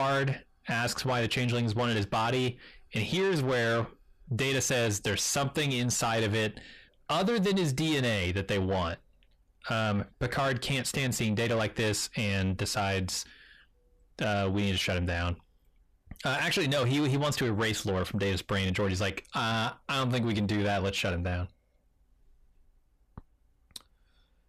asks why the changelings wanted his body and here's where Data says there's something inside of it other than his DNA that they want. Um, Picard can't stand seeing Data like this and decides uh, we need to shut him down. Uh, actually, no. He, he wants to erase Lore from Data's brain and Geordi's like, uh, I don't think we can do that. Let's shut him down.